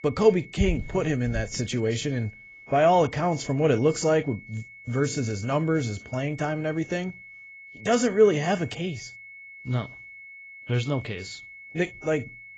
but Kobe King put him in that situation and by all accounts from what it looks like with versus his numbers, his playing time and everything, he doesn't really have a case. No. There's no case. They, like